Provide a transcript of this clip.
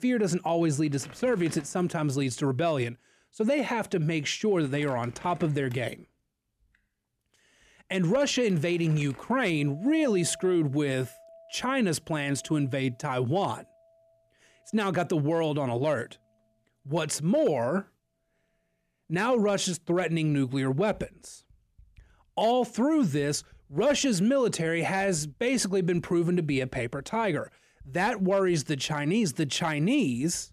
doesn't always lead to subservience, it sometimes leads to rebellion. So they have to make sure that they are on top of their game. And Russia invading Ukraine really screwed with China's plans to invade Taiwan. It's now got the world on alert. What's more, now Russia's threatening nuclear weapons. All through this, Russia's military has basically been proven to be a paper tiger. That worries the Chinese, the Chinese.